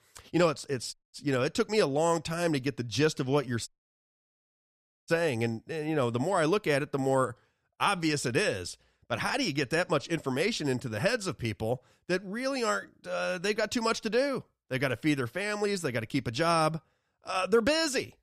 you know it's it's you know it took me a long time to get the gist of what you're saying and, and you know the more i look at it the more obvious it is but how do you get that much information into the heads of people that really aren't uh, they've got too much to do they've got to feed their families they got to keep a job uh, they're busy